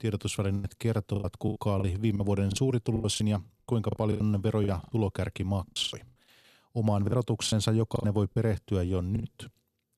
kertovat, kuka oli viime vuoden suurituloisin ja kuinka paljon veroja tulokärki maksoi. Omaan verotukseensa jokainen voi perehtyä jo nyt.